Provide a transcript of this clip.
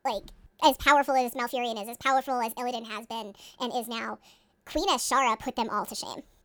Like as powerful as Malfurion is, as powerful as Illidan has been and is now, Queeness Shara put them all to shame,